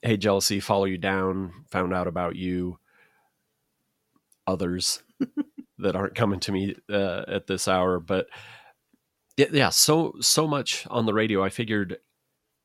hey, Jealousy, follow you down, found out about you, others that aren't coming to me uh, at this hour. But yeah, So so much on the radio. I figured